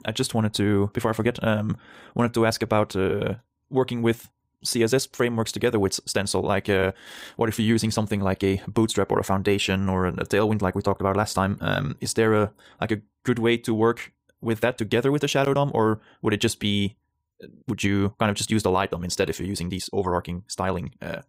i just wanted to before i forget um wanted to ask about uh, working with css frameworks together with stencil like uh, what if you're using something like a bootstrap or a foundation or an, a tailwind like we talked about last time um is there a like a good way to work with that together with the shadow dom or would it just be would you kind of just use the light dom instead if you're using these overarching styling